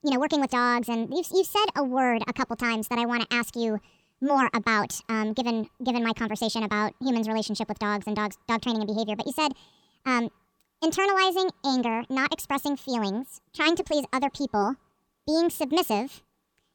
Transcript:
you know working with dogs, and you've you've said a word a couple times that I want to ask you more about, um, given given my conversation about humans' relationship with dogs and dogs dog training and behavior, but you said. Um, Internalizing anger, not expressing feelings, trying to please other people, being submissive,